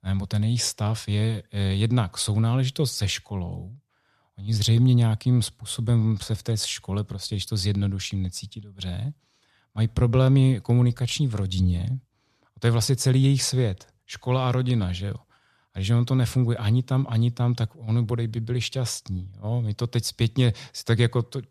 nebo ten jejich stav, je, je jednak sounáležitost se školou, Oni zřejmě nějakým způsobem se v té škole, prostě, když to zjednoduším, necítí dobře. Mají problémy komunikační v rodině. to je vlastně celý jejich svět. Škola a rodina, že jo? A když on to nefunguje ani tam, ani tam, tak oni bude by byli šťastní. Jo? My to teď zpětně, tak jako to,